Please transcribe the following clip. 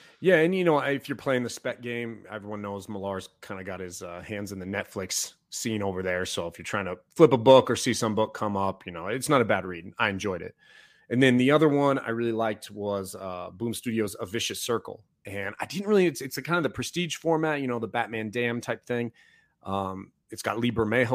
Yeah. And, you know, if you're playing the spec game, everyone knows Millar's kind of got his uh, hands in the Netflix scene over there. So if you're trying to flip a book or see some book come up, you know, it's not a bad read. I enjoyed it. And then the other one I really liked was uh, Boom Studios' A Vicious Circle. And I didn't really, it's, it's a kind of the prestige format, you know, the Batman Dam type thing. Um, it's got Lee